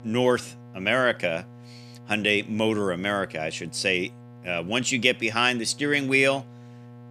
North America, Hyundai Motor America, I should say. Uh, once you get behind the steering wheel, uh,